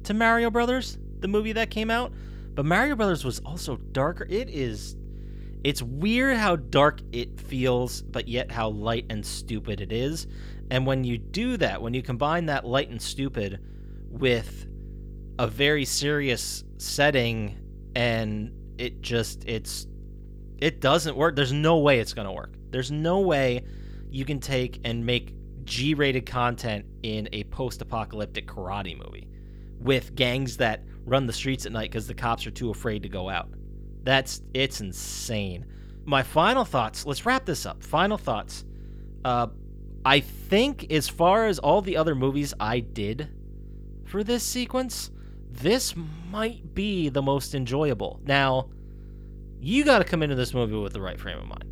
to mario brothers the movie that came out but mario brothers was also darker it is it's weird how dark it feels but yet how light and stupid it is and when you do that when you combine that light and stupid with a very serious setting and it just it's it doesn't work there's no way it's going to work there's no way you can take and make g-rated content in a post-apocalyptic karate movie with gangs that run the streets at night because the cops are too afraid to go out that's it's insane my final thoughts let's wrap this up final thoughts uh, i think as far as all the other movies i did for this sequence this might be the most enjoyable now you got to come into this movie with the right frame of mind